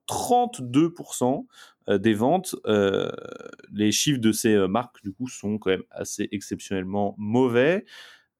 32% des ventes. Euh, les chiffres de ces marques, du coup, sont quand même assez exceptionnellement mauvais,